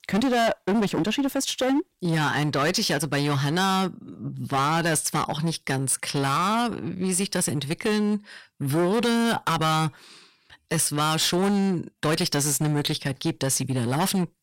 Könnt ihr da irgendwelche Unterschiede feststellen? Ja, eindeutig. Also bei Johanna war das zwar auch nicht ganz klar, wie sich das entwickeln würde, aber es war schon deutlich, dass es eine Möglichkeit gibt, dass sie wieder laufen